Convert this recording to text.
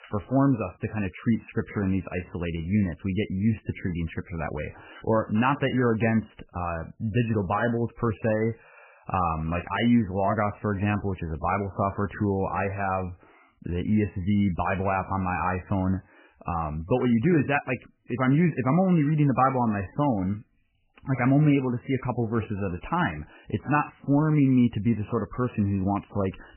or forms us to kind of treat scripture in these isolated units we get used to treating scripture that way or not that you're against uh, digital bibles per se um, like i use logos for example which is a bible software tool i have the esv bible app on my iphone um, but what you do is that like if i'm use if i'm only reading the bible on my phone like, I'm only able to see a couple of verses at a time. It's not forming me to be the sort of person who wants to, like,